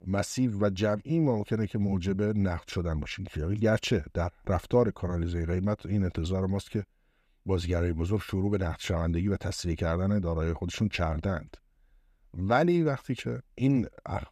مسیو و جمعی ممکنه که موجب نقد شدن باشه گرچه در رفتار کانالیزه قیمت این انتظار ماست که بازیگرای بزرگ شروع به نقدشوندگی و تسریع کردن دارای خودشون کردند ولی وقتی که این